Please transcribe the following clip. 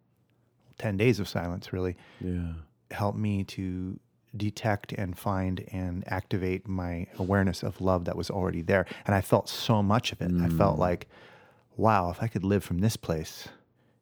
ten days of silence really yeah. helped me to. Detect and find and activate my awareness of love that was already there, and I felt so much of it. Mm. I felt like, wow, if I could live from this place,